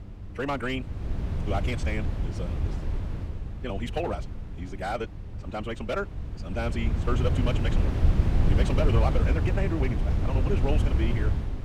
Draymond Green, who I can't stand, is, uh, is, you know, he's polarizing. He's the guy that sometimes makes them better, sometimes he stirs it up too much and makes them worse. But when he makes them better, they're a lot better, and they're getting Andrew Wiggins back. I don't know what his role is going to be here.